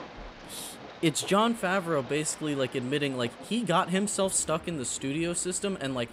it's John Favreau basically like admitting like he got himself stuck in the studio system and